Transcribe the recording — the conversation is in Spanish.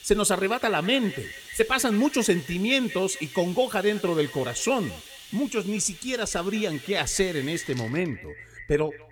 se nos arrebata la mente, se pasan muchos sentimientos y congoja dentro del corazón. Muchos ni siquiera sabrían qué hacer en este momento. Pero